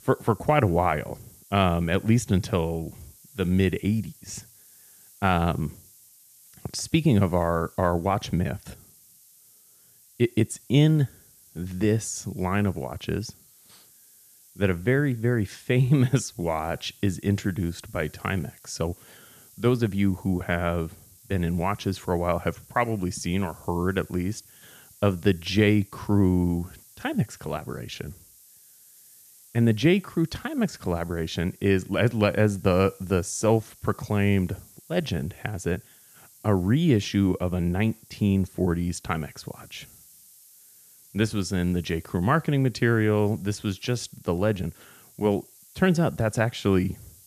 for, for quite a while, um, at least until the mid eighties. Um, speaking of our our watch myth. It's in this line of watches that a very, very famous watch is introduced by Timex. So, those of you who have been in watches for a while have probably seen or heard at least of the J. Crew Timex collaboration. And the J. Crew Timex collaboration is, as the, the self proclaimed legend has it, a reissue of a 1940s Timex watch. This was in the J.Crew marketing material. This was just the legend. Well, turns out that's actually